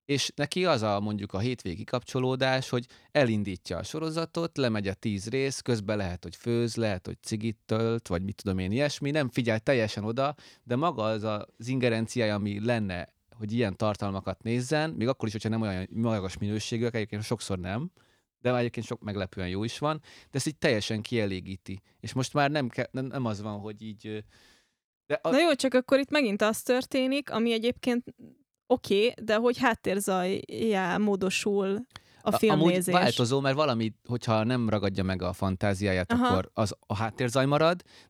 és neki az a mondjuk a hétvégi kapcsolódás, hogy elindítja a sorozatot, lemegy a tíz rész, közben lehet, hogy főz, lehet, hogy cigittölt, vagy mit tudom én ilyesmi. Nem figyelt teljesen oda, de maga az az ingerenciája, ami lenne, hogy ilyen tartalmakat nézzen, még akkor is, hogyha nem olyan magas minőségűek, egyébként sokszor nem, de egyébként sok meglepően jó is van, de ezt így teljesen kielégíti. És most már nem, ke- nem az van, hogy így. De az... Na jó, csak akkor itt megint az történik, ami egyébként oké, okay, de hogy háttérzajjá módosul a, a filmnézés. Amúgy változó, mert valami, hogyha nem ragadja meg a fantáziáját, uh-huh. akkor az a háttérzaj marad,